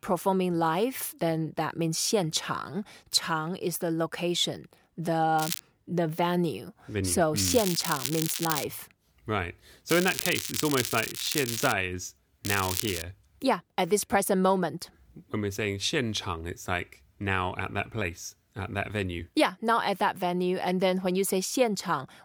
performing live, then that means xianchang. Chang is the location, the the venue. Menu. So xianchang mm. means life. Right. So in that case, it's almost like Zai is now here. Yeah, at this present moment. When we're saying xianchang, it's like now at that place, at that venue. Yeah, now at that venue. And then when you say xianchang,